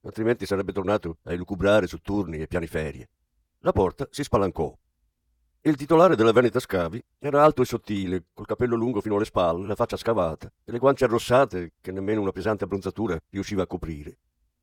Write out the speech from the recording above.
altrimenti sarebbe tornato a elucubrare su turni e piani ferie. La porta si spalancò. Il titolare della Veneta Scavi era alto e sottile, col capello lungo fino alle spalle, la faccia scavata e le guance arrossate che nemmeno una pesante abbronzatura riusciva a coprire.